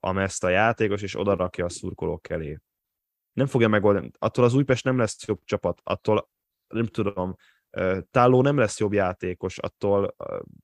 a MESTA játékos, és oda a szurkolók elé. Nem fogja megoldani. Attól az Újpest nem lesz jobb csapat, attól nem tudom, táló nem lesz jobb játékos, attól